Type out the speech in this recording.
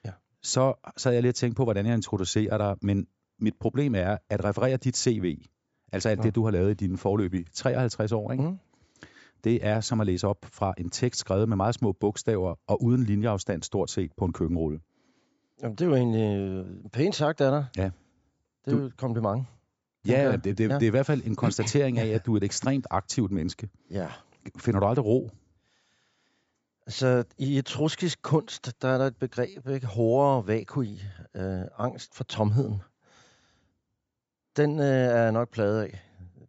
Ja. Så så havde jeg lige og tænkte på, hvordan jeg introducerer dig. Men mit problem er, at referere dit CV, altså alt Nå. det, du har lavet i dine forløbige 53 år, mm. det er som at læse op fra en tekst, skrevet med meget små bogstaver og uden linjeafstand stort set på en køkkenrulle. Jamen, det er jo en pæn sagt er der Ja, det er du... jo et kompliment. Ja det, det, ja, det er i hvert fald en konstatering af, at du er et ekstremt aktivt menneske. Ja. Finder du aldrig ro? Altså, i etruskisk kunst, der er der et begreb, ikke? Hårdere vakui. Øh, angst for tomheden. Den øh, er jeg nok pladet af.